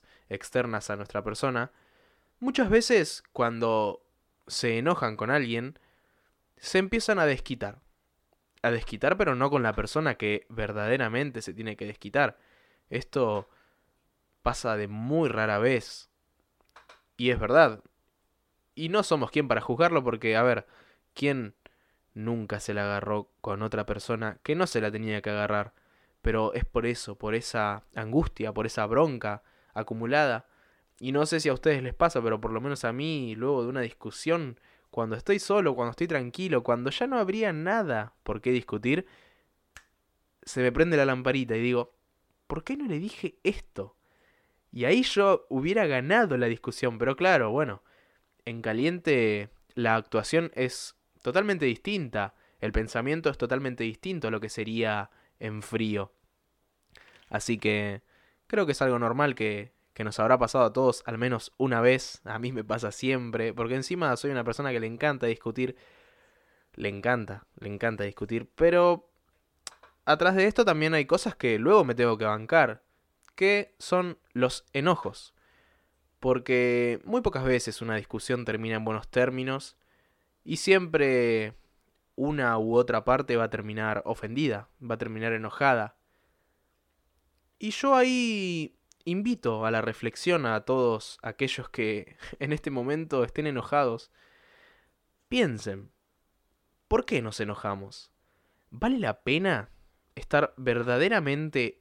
externas a nuestra persona. Muchas veces, cuando se enojan con alguien, se empiezan a desquitar. A desquitar, pero no con la persona que verdaderamente se tiene que desquitar. Esto pasa de muy rara vez. Y es verdad. Y no somos quien para juzgarlo porque, a ver, ¿quién nunca se la agarró con otra persona que no se la tenía que agarrar? Pero es por eso, por esa angustia, por esa bronca acumulada. Y no sé si a ustedes les pasa, pero por lo menos a mí, luego de una discusión... Cuando estoy solo, cuando estoy tranquilo, cuando ya no habría nada por qué discutir, se me prende la lamparita y digo, ¿por qué no le dije esto? Y ahí yo hubiera ganado la discusión, pero claro, bueno, en caliente la actuación es totalmente distinta, el pensamiento es totalmente distinto a lo que sería en frío. Así que creo que es algo normal que... Que nos habrá pasado a todos al menos una vez. A mí me pasa siempre. Porque encima soy una persona que le encanta discutir. Le encanta. Le encanta discutir. Pero... Atrás de esto también hay cosas que luego me tengo que bancar. Que son los enojos. Porque muy pocas veces una discusión termina en buenos términos. Y siempre... Una u otra parte va a terminar ofendida. Va a terminar enojada. Y yo ahí... Invito a la reflexión a todos aquellos que en este momento estén enojados. Piensen, ¿por qué nos enojamos? ¿Vale la pena estar verdaderamente